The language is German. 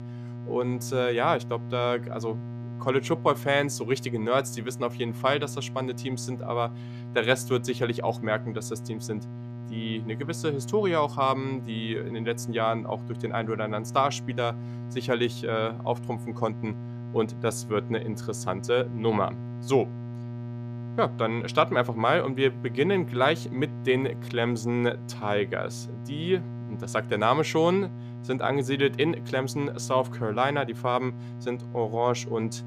Und äh, ja, ich glaube, da, also College Football-Fans, so richtige Nerds, die wissen auf jeden Fall, dass das spannende Teams sind, aber der Rest wird sicherlich auch merken, dass das Teams sind die eine gewisse Historie auch haben, die in den letzten Jahren auch durch den ein oder anderen Starspieler sicherlich äh, auftrumpfen konnten. Und das wird eine interessante Nummer. So, ja, dann starten wir einfach mal und wir beginnen gleich mit den Clemson Tigers. Die, das sagt der Name schon, sind angesiedelt in Clemson, South Carolina. Die Farben sind orange und.